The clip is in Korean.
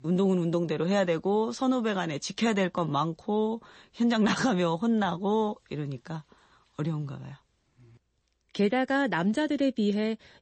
운동은 운동대로 해야 되고, 선후배 간에 지켜야 될건 많고, 현장 나가면 혼나고, 이러니까 어려운가 봐요. 게다가 남자들에 비해